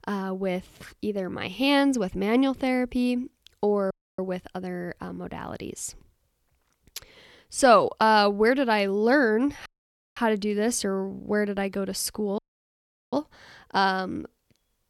Uh, with either my hands, with manual therapy, or with other uh, modalities. So, uh, where did I learn how to do this, or where did I go to school? Um,